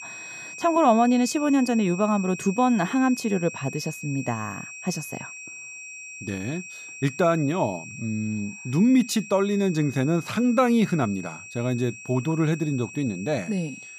참고로 어머니는 15년 전에 유방암으로 두번 항암 치료를 받으셨습니다. 하셨어요. 네. 일단요, 음, 눈 밑이 떨리는 증세는 상당히 흔합니다. 제가 이제 보도를 해드린 적도 있는데,